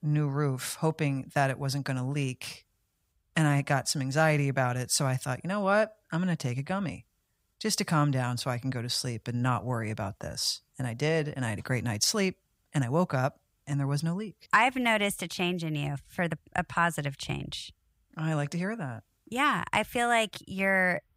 new roof, hoping that it wasn't going to leak. And I got some anxiety about it. So I thought, you know what? I'm going to take a gummy just to calm down so I can go to sleep and not worry about this. And I did. And I had a great night's sleep and I woke up and there was no leak. I've noticed a change in you for the, a positive change. I like to hear that. Yeah, I feel like your